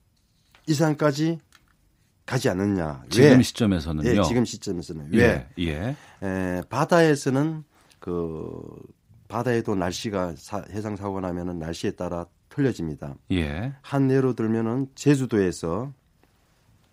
이상까지 가지 않느냐. 지금 왜? 시점에서는요. 예, 지금 시점에서는요. 예. 왜? 예. 에, 바다에서는 그 바다에도 날씨가 해상사고 나면은 날씨에 따라 흘려집니다 예. 한 예로 들면은 제주도에서